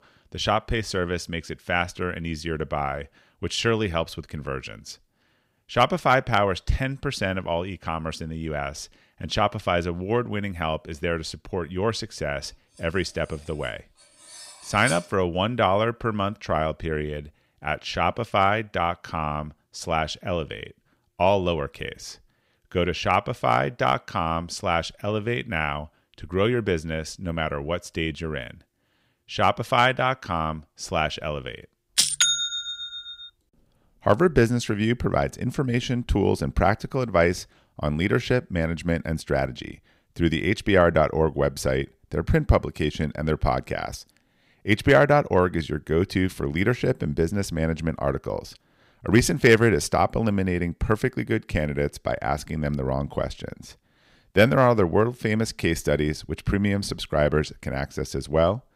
The ShopPay service makes it faster and easier to buy, which surely helps with conversions. Shopify powers 10% of all e commerce in the US and shopify's award-winning help is there to support your success every step of the way sign up for a $1 per month trial period at shopify.com slash elevate all lowercase go to shopify.com slash elevate now to grow your business no matter what stage you're in shopify.com slash elevate harvard business review provides information tools and practical advice on leadership, management, and strategy through the HBR.org website, their print publication, and their podcasts. HBR.org is your go-to for leadership and business management articles. A recent favorite is stop eliminating perfectly good candidates by asking them the wrong questions. Then there are other world-famous case studies, which premium subscribers can access as well.